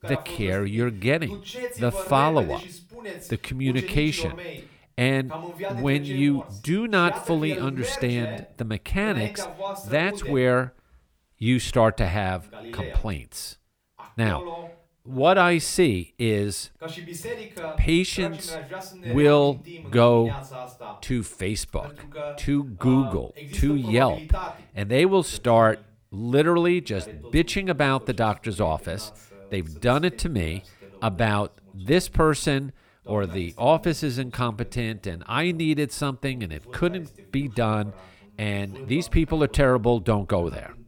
the care you're getting, the follow-up, the communication. And when you do not fully understand the mechanics, that's where you start to have Complaints. Now, what I see is patients will go to Facebook, to Google, to Yelp, and they will start literally just bitching about the doctor's office. They've done it to me about this person or the office is incompetent and I needed something and it couldn't be done and these people are terrible. Don't go there.